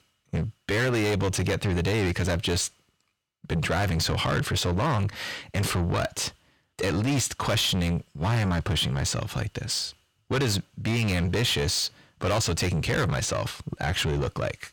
you know, barely able to get through the day because i've just been driving so hard for so long and for what at least questioning why am i pushing myself like this what is being ambitious but also taking care of myself actually look like mm.